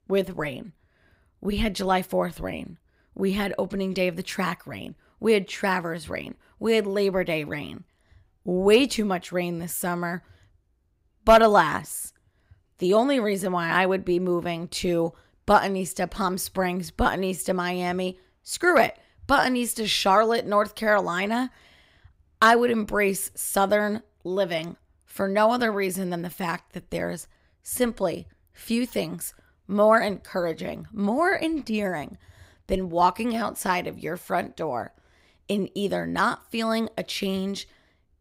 with rain. We had July 4th rain. We had opening day of the track rain. We had Travers rain. We had Labor Day rain. Way too much rain this summer. But alas, the only reason why I would be moving to Button to Palm Springs, Button East to Miami. Screw it. Button to Charlotte, North Carolina. I would embrace Southern living for no other reason than the fact that there is simply few things more encouraging more endearing than walking outside of your front door in either not feeling a change